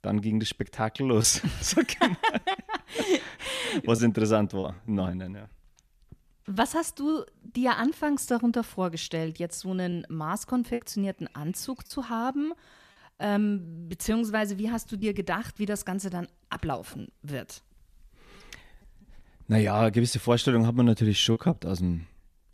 Dann ging das Spektakel los. was interessant war. Nein, nein, nein. Was hast du dir anfangs darunter vorgestellt, jetzt so einen maßkonfektionierten Anzug zu haben? Ähm, beziehungsweise, wie hast du dir gedacht, wie das Ganze dann ablaufen wird? Naja, gewisse Vorstellungen hat man natürlich schon gehabt aus dem